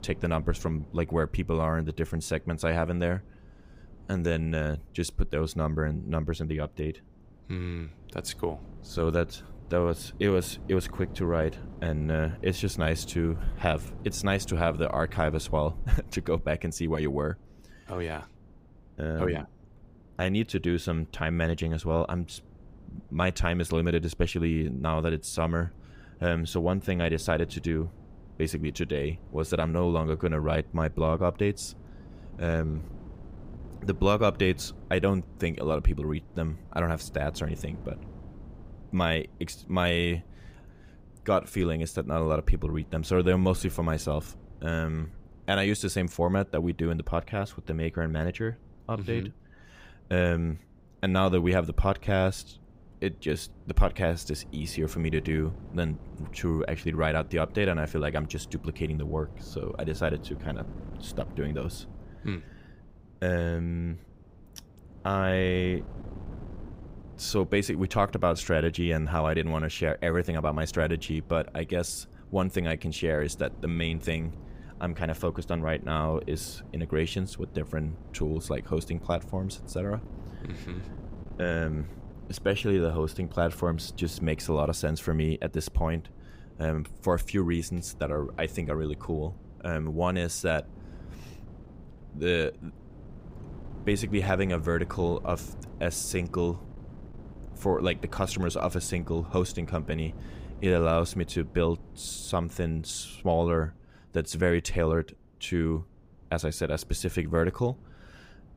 take the numbers from like where people are in the different segments I have in there, and then uh, just put those number and numbers in the update. Mm, that's cool. So that that was it was it was quick to write, and uh, it's just nice to have. It's nice to have the archive as well to go back and see where you were. Oh yeah. Um, oh yeah. I need to do some time managing as well. I'm just, my time is limited, especially now that it's summer. Um, so one thing I decided to do, basically today, was that I'm no longer gonna write my blog updates. Um, the blog updates, I don't think a lot of people read them. I don't have stats or anything, but my ex- my gut feeling is that not a lot of people read them, so they're mostly for myself. Um, and I use the same format that we do in the podcast with the maker and manager update. Mm-hmm. Um and now that we have the podcast it just the podcast is easier for me to do than to actually write out the update and I feel like I'm just duplicating the work so I decided to kind of stop doing those. Hmm. Um, I so basically we talked about strategy and how I didn't want to share everything about my strategy but I guess one thing I can share is that the main thing I'm kind of focused on right now is integrations with different tools like hosting platforms, et cetera. Mm-hmm. Um, especially the hosting platforms just makes a lot of sense for me at this point um, for a few reasons that are I think are really cool. Um, one is that the basically having a vertical of a single for like the customers of a single hosting company, it allows me to build something smaller. That's very tailored to, as I said, a specific vertical.